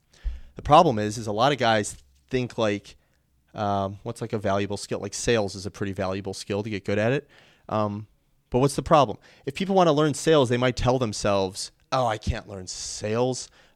The problem is, is a lot of guys think like, um, what's like a valuable skill? Like sales is a pretty valuable skill to get good at it. Um, but what's the problem? If people want to learn sales, they might tell themselves, "Oh, I can't learn sales.